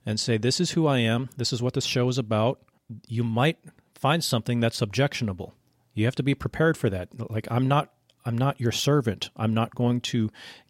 and say, This is who I am. This is what this show is about. You might find something that's objectionable. You have to be prepared for that. Like I'm not I'm not your servant. I'm not going to